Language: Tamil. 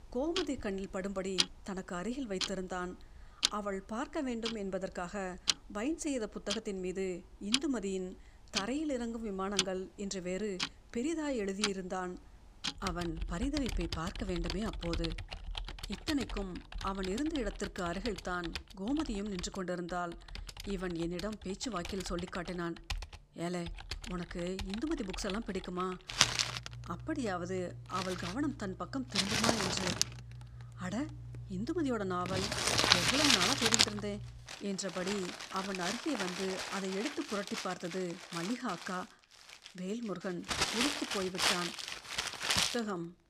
கோமதி கண்ணில் படும்படி தனக்கு அருகில் வைத்திருந்தான் அவள் பார்க்க வேண்டும் என்பதற்காக பயன் செய்த புத்தகத்தின் மீது இந்துமதியின் தரையில் இறங்கும் விமானங்கள் இன்று வேறு பெரிதாய் எழுதியிருந்தான் அவன் பரிதவிப்பை பார்க்க வேண்டுமே அப்போது இத்தனைக்கும் அவன் இருந்த இடத்திற்கு அருகில்தான் கோமதியும் நின்று கொண்டிருந்தாள் இவன் என்னிடம் பேச்சுவாக்கில் சொல்லி காட்டினான் ஏலே உனக்கு இந்துமதி புக்ஸ் எல்லாம் பிடிக்குமா அப்படியாவது அவள் கவனம் தன் பக்கம் திரும்புமா என்று அட இந்துமதியோட நாவல் எவ்வளவு நாளா இருந்தேன் என்றபடி அவன் அருகே வந்து அதை எடுத்து புரட்டி பார்த்தது மல்லிகா அக்கா வேல்முருகன் துடித்து போய்விட்டான் புத்தகம்